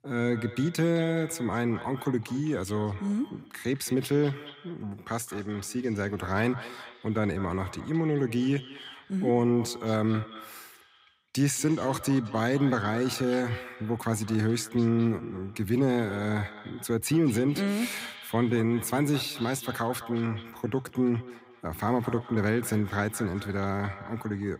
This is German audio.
gebiete zum einen onkologie also mhm. krebsmittel passt eben siegen sehr gut rein und dann eben auch noch die immunologie mhm. und ähm, dies sind auch die beiden Bereiche, wo quasi die höchsten Gewinne äh, zu erzielen sind. Mhm. Von den 20 meistverkauften Produkten äh, Pharmaprodukten der Welt sind 13 entweder Onkologie